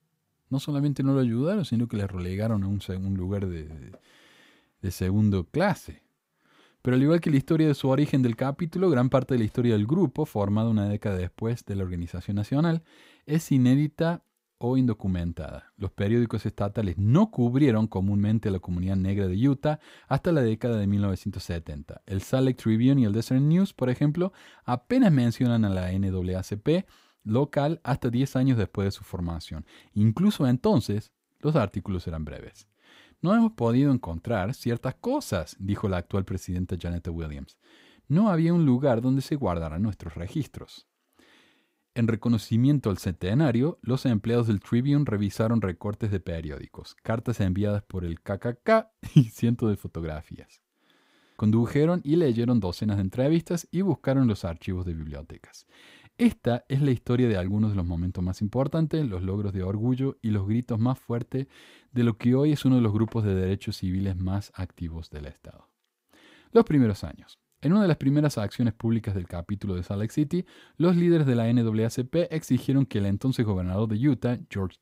No solamente no lo ayudaron, sino que le relegaron a un, un lugar de, de, de segundo clase. Pero al igual que la historia de su origen del capítulo, gran parte de la historia del grupo, formada una década después de la Organización Nacional, es inédita o indocumentada. Los periódicos estatales no cubrieron comúnmente la comunidad negra de Utah hasta la década de 1970. El Salt Tribune y el Desert News, por ejemplo, apenas mencionan a la NAACP local hasta 10 años después de su formación. Incluso entonces, los artículos eran breves. No hemos podido encontrar ciertas cosas dijo la actual presidenta Janet Williams. No había un lugar donde se guardaran nuestros registros. En reconocimiento al centenario, los empleados del Tribune revisaron recortes de periódicos, cartas enviadas por el KKK y cientos de fotografías. Condujeron y leyeron docenas de entrevistas y buscaron los archivos de bibliotecas. Esta es la historia de algunos de los momentos más importantes, los logros de orgullo y los gritos más fuertes de lo que hoy es uno de los grupos de derechos civiles más activos del Estado. Los primeros años. En una de las primeras acciones públicas del capítulo de Salt Lake City, los líderes de la NAACP exigieron que el entonces gobernador de Utah, George